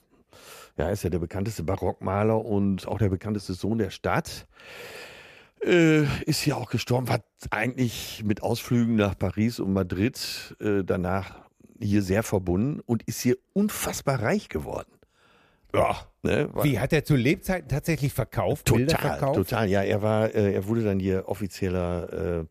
äh, ja, ist ja der bekannteste Barockmaler und auch der bekannteste Sohn der Stadt. Äh, ist ja auch gestorben, hat eigentlich mit Ausflügen nach Paris und Madrid äh, danach hier sehr verbunden und ist hier unfassbar reich geworden. Ja, ne, war Wie hat er zu Lebzeiten tatsächlich verkauft? Total, Bilder verkauft? total. Ja, er war, äh, er wurde dann hier offizieller